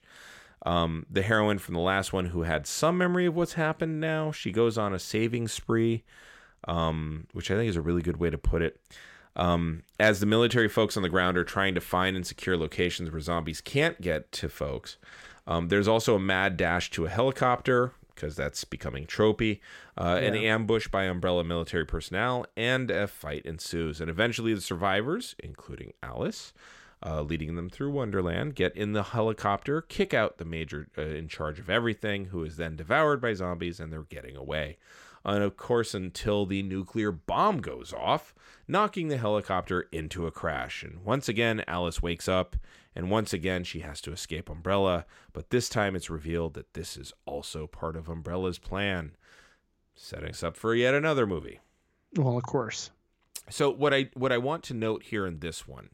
Um, the heroine from the last one, who had some memory of what's happened now, she goes on a saving spree, um, which I think is a really good way to put it. Um, as the military folks on the ground are trying to find and secure locations where zombies can't get to folks, um, there's also a mad dash to a helicopter. Because that's becoming tropey. Uh, yeah. An ambush by umbrella military personnel and a fight ensues. And eventually, the survivors, including Alice, uh, leading them through Wonderland, get in the helicopter, kick out the major uh, in charge of everything, who is then devoured by zombies, and they're getting away and of course until the nuclear bomb goes off knocking the helicopter into a crash and once again Alice wakes up and once again she has to escape umbrella but this time it's revealed that this is also part of umbrella's plan setting us up for yet another movie well of course so what i what i want to note here in this one